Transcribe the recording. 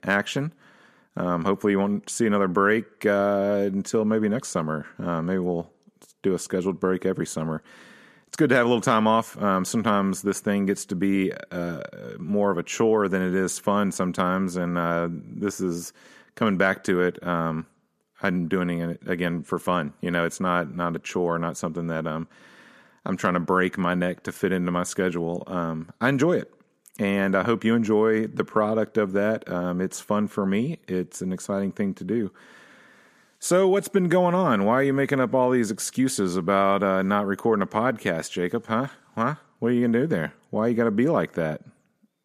action. Um, hopefully, you won't see another break uh, until maybe next summer. Uh, maybe we'll do a scheduled break every summer. It's good to have a little time off. Um, sometimes this thing gets to be uh, more of a chore than it is fun sometimes, and uh, this is coming back to it. Um, I'm doing it again for fun, you know, it's not not a chore, not something that um. I'm trying to break my neck to fit into my schedule. Um, I enjoy it, and I hope you enjoy the product of that. Um, it's fun for me. It's an exciting thing to do. So, what's been going on? Why are you making up all these excuses about uh, not recording a podcast, Jacob? Huh? Huh? What are you gonna do there? Why you gotta be like that?